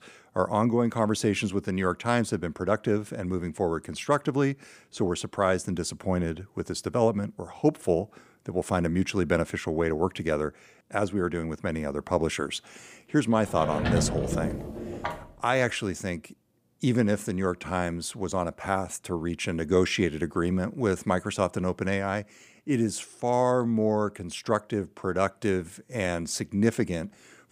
our ongoing conversations with the new york times have been productive and moving forward constructively so we're surprised and disappointed with this development we're hopeful that we'll find a mutually beneficial way to work together as we are doing with many other publishers here's my thought on this whole thing i actually think even if the New York Times was on a path to reach a negotiated agreement with Microsoft and OpenAI, it is far more constructive, productive, and significant